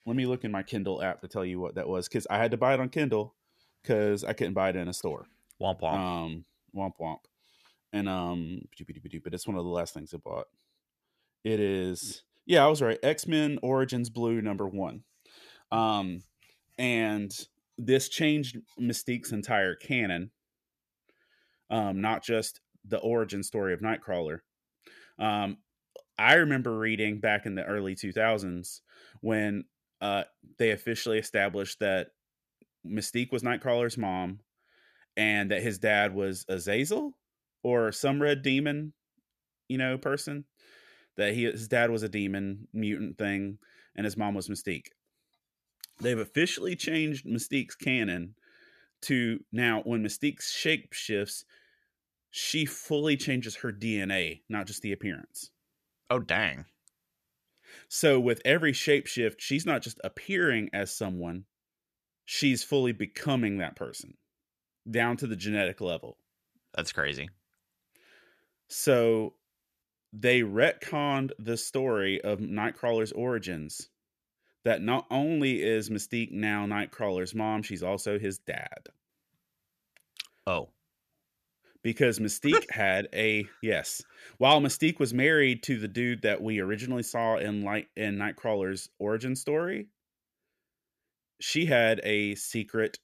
let me look in my Kindle app to tell you what that was, because I had to buy it on Kindle because I couldn't buy it in a store. Womp womp. Um womp womp. And um, but it's one of the last things I bought. It is, yeah, I was right. X Men Origins Blue Number One, um, and this changed Mystique's entire canon, um, not just the origin story of Nightcrawler. Um, I remember reading back in the early two thousands when uh, they officially established that Mystique was Nightcrawler's mom, and that his dad was Azazel or some red demon you know person that he, his dad was a demon mutant thing and his mom was Mystique. They've officially changed Mystique's canon to now when Mystique shapeshifts, she fully changes her DNA, not just the appearance. Oh dang. So with every shapeshift, she's not just appearing as someone, she's fully becoming that person down to the genetic level. That's crazy so they retconned the story of nightcrawler's origins that not only is mystique now nightcrawler's mom she's also his dad oh because mystique had a yes while mystique was married to the dude that we originally saw in Light, in nightcrawler's origin story she had a secret